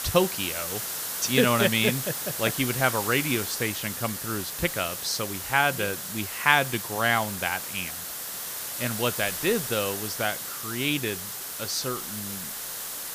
tokyo you know what i mean like he would have a radio station come through his pickups so we had to yeah. we had to ground that amp and what that did though was that created a certain